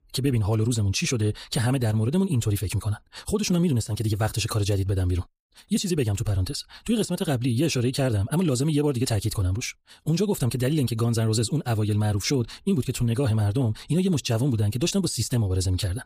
که ببین حال و روزمون چی شده که همه در موردمون اینطوری فکر میکنن خودشون هم میدونستن که دیگه وقتش کار جدید بدن بیرون یه چیزی بگم تو پرانتز توی قسمت قبلی یه اشاره کردم اما لازم یه بار دیگه تأکید کنم روش اونجا گفتم که دلیل اینکه گانزن روزز اون اوایل معروف شد این بود که تو نگاه مردم اینا یه مش جوان بودن که داشتن با سیستم مبارزه میکردن